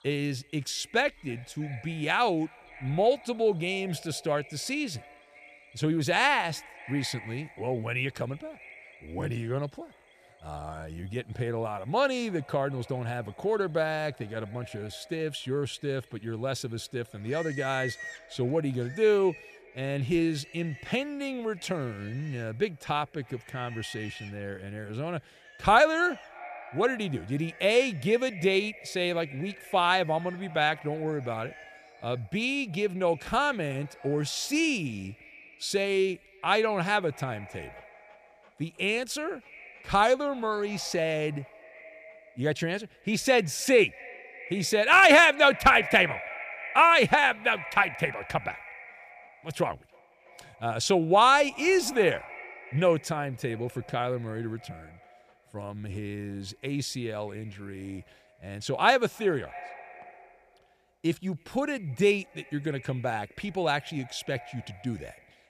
is expected to be out multiple games to start the season. So he was asked recently, Well, when are you coming back? When are you going to play? Uh, you're getting paid a lot of money. The Cardinals don't have a quarterback. They got a bunch of stiffs. You're stiff, but you're less of a stiff than the other guys. So what are you going to do? And his impending return, a uh, big topic of conversation there in Arizona. Kyler, what did he do? Did he A, give a date, say like week five, I'm going to be back. Don't worry about it. Uh, B, give no comment. Or C, Say I don't have a timetable. The answer, Kyler Murray said. You got your answer. He said C. He said I have no timetable. I have no timetable. To come back. What's wrong with you? Uh, so why is there no timetable for Kyler Murray to return from his ACL injury? And so I have a theory on this. If you put a date that you're going to come back, people actually expect you to do that.